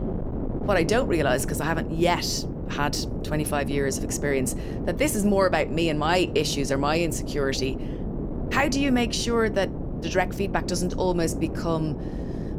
what I don't realize because I haven't yet had 25 years of experience that this is more about me and my issues or my insecurity. How do you make sure that the direct feedback doesn't almost become